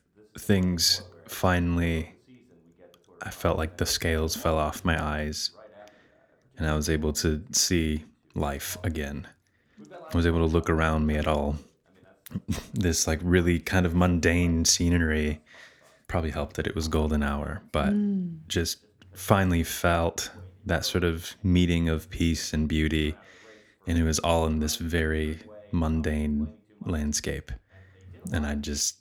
things finally. I felt like the scales fell off my eyes and I was able to see life again. I was able to look around me at all this, like, really kind of mundane scenery. Probably helped that it was golden hour, but mm. just finally felt that sort of meeting of peace and beauty. And it was all in this very mundane landscape. And I just,